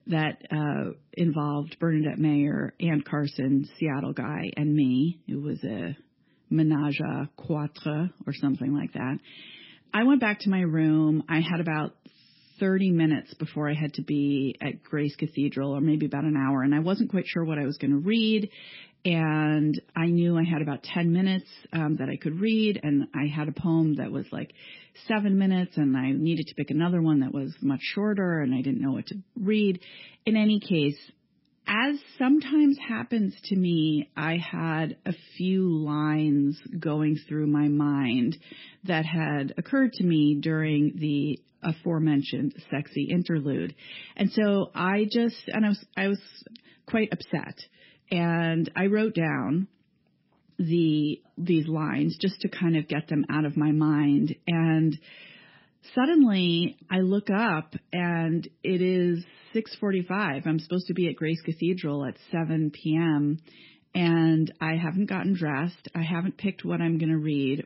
that uh. Involved Bernadette Mayer, Ann Carson, Seattle guy, and me, who was a menage à quatre or something like that. I went back to my room. I had about 30 minutes before I had to be at Grace Cathedral, or maybe about an hour, and I wasn't quite sure what I was going to read. And I knew I had about ten minutes um, that I could read, and I had a poem that was like seven minutes, and I needed to pick another one that was much shorter, and I didn't know what to read. In any case, as sometimes happens to me, I had a few lines going through my mind that had occurred to me during the aforementioned sexy interlude, and so I just and I was I was quite upset. And I wrote down the these lines just to kind of get them out of my mind. And suddenly I look up and it is six forty-five. I'm supposed to be at Grace Cathedral at seven PM and I haven't gotten dressed. I haven't picked what I'm gonna read.